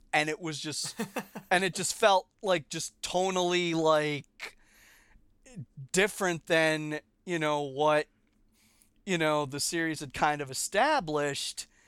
and it was just and it just felt like just tonally like different than you know what you know the series had kind of established